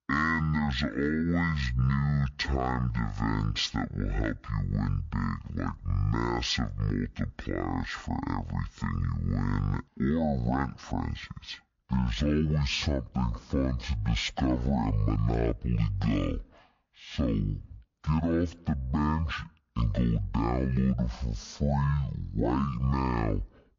And there's always new timed events that will help you win big, like massive multipliers for everything you win or rent frenzies. There's always something fun to discover in Monopoly Go. So get off the bench and go download it for free right now